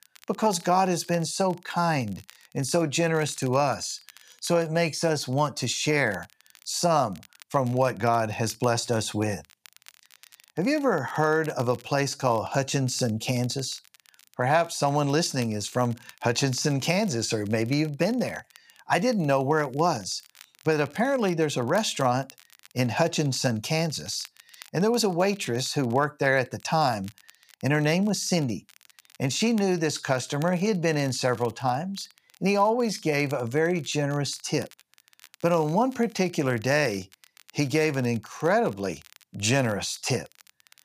because God has been so kind and so generous to us. So it makes us want to share some from what God has blessed us with. Have you ever heard of a place called Hutchinson, Kansas? Perhaps someone listening is from Hutchinson, Kansas, or maybe you've been there. I didn't know where it was, but apparently there's a restaurant in Hutchinson, Kansas, and there was a waitress who worked there at the time, and her name was Cindy. And she knew this customer. He had been in several times, and he always gave a very generous tip. But on one particular day, he gave an incredibly generous tip.